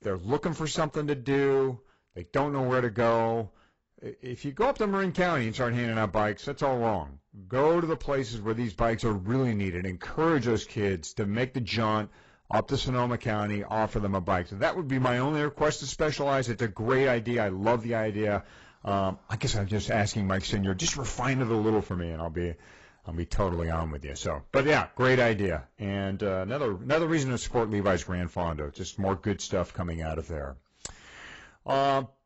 they're looking for something to do. They don't know where to go. If you go up to Marin County and start handing out bikes, that's all wrong. Go to the places where these bikes are really needed. Encourage those kids to make the jaunt up to Sonoma County. Offer them a bike. So that would be my only request to specialize. It's a great idea. I love the idea. Um, I guess I'm just asking Mike Senior just refine it a little for me, and I'll be. I'll be totally on with you. So, but yeah, great idea. And uh, another another reason to support Levi's Grand Fondo, just more good stuff coming out of there. Uh,